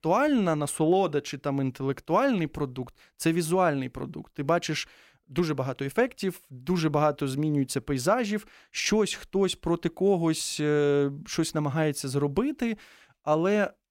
насолода чи там інтелектуальний продукт, це візуальний продукт. Ти бачиш. Дуже багато ефектів, дуже багато змінюється пейзажів. Щось хтось проти когось щось намагається зробити. Але